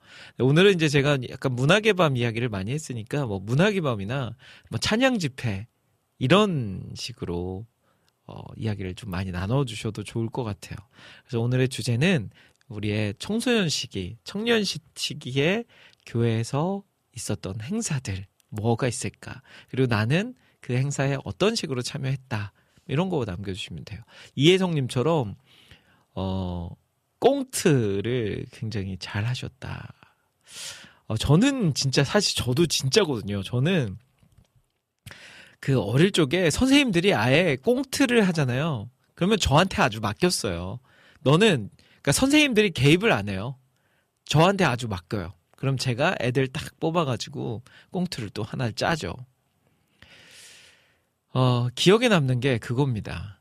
오늘은 이제 제가 약간 문학의 밤 이야기를 많이 했으니까 뭐 문학의 밤이나 뭐 찬양 집회 이런 식으로 어 이야기를 좀 많이 나눠 주셔도 좋을 것 같아요. 그래서 오늘의 주제는 우리의 청소년 시기 청년 시기에 교회에서 있었던 행사들 뭐가 있을까? 그리고 나는 그 행사에 어떤 식으로 참여했다. 이런 거 남겨주시면 돼요. 이혜성님처럼, 어, 꽁트를 굉장히 잘 하셨다. 어, 저는 진짜, 사실 저도 진짜거든요. 저는 그 어릴 쪽에 선생님들이 아예 꽁트를 하잖아요. 그러면 저한테 아주 맡겼어요. 너는, 그러니까 선생님들이 개입을 안 해요. 저한테 아주 맡겨요. 그럼 제가 애들 딱 뽑아가지고 꽁트를 또 하나 짜죠. 어, 기억에 남는 게 그겁니다.